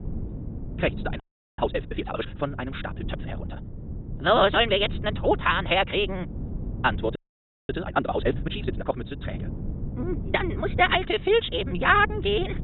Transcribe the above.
krächzte ein Hauself befehlshaberisch von einem Stapel Töpfe herunter. Wo sollen wir jetzt einen Truthahn herkriegen? antwortete ein anderer Hauself mit schief sitzender Kochmütze träge. Dann muß der alte Filch eben jagen gehen,